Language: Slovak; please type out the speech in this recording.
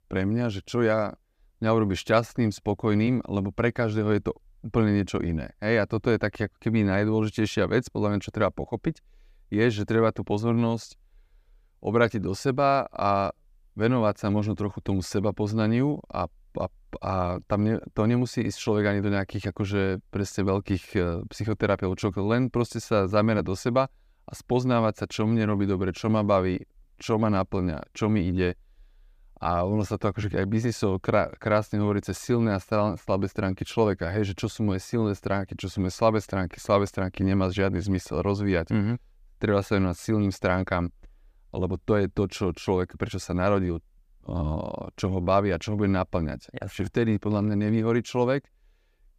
pre mňa, že čo ja, mňa urobí šťastným, spokojným, lebo pre každého je to úplne niečo iné. Hej, a toto je tak, ako keby najdôležitejšia vec, podľa mňa, čo treba pochopiť, je, že treba tú pozornosť obratiť do seba a venovať sa možno trochu tomu seba poznaniu a, a, a, tam ne, to nemusí ísť človek ani do nejakých akože presne veľkých psychoterapiev, čo len proste sa zamerať do seba a spoznávať sa, čo mne robí dobre, čo ma baví, čo ma naplňa, čo mi ide, a ono sa to akože aj Bizisov, krásne hovorí cez silné a slabé stránky človeka. Hej, že čo sú moje silné stránky, čo sú moje slabé stránky, slabé stránky nemá žiadny zmysel rozvíjať, mm-hmm. treba sa venovať silným stránkam, lebo to je to, čo človek, prečo sa narodil, čo ho baví a čo ho bude naplňať. vtedy podľa mňa, nevyhorí človek,